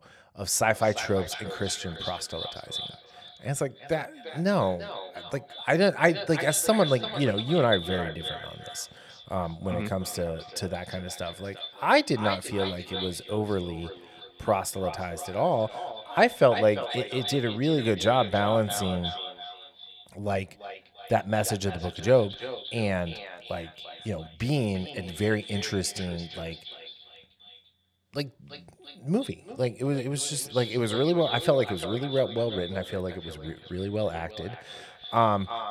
of sci-fi tropes and Christian proselytizing, and it's like that. No, like I don't. I like as someone like you know, you and I are very different on this. Um, when mm-hmm. it comes to to that kind of stuff, like I did not feel like it was overly proselytized at all. I felt like it, it did a really good job balancing, like that message of the Book of Job and like you know being a very interesting like like movie like it was it was just like it was really well I felt like it was really re- well written I feel like it was re- really well acted um